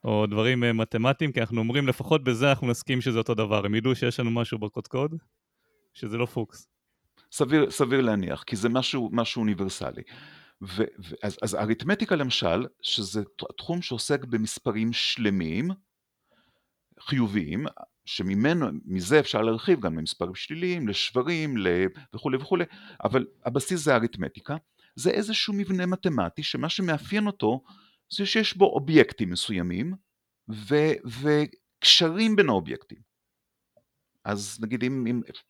או דברים מתמטיים, כי אנחנו אומרים לפחות בזה אנחנו נסכים שזה אותו דבר, הם ידעו שיש לנו משהו בקודקוד שזה לא פוקס. סביר, סביר להניח, כי זה משהו, משהו אוניברסלי. ו, ו, אז, אז אריתמטיקה למשל, שזה תחום שעוסק במספרים שלמים חיוביים, שממנו, מזה אפשר להרחיב גם למספרים שליליים, לשברים, וכולי וכולי, וכו, אבל הבסיס זה אריתמטיקה, זה איזשהו מבנה מתמטי שמה שמאפיין אותו, זה שיש בו אובייקטים מסוימים ו- וקשרים בין האובייקטים. אז נגיד אם,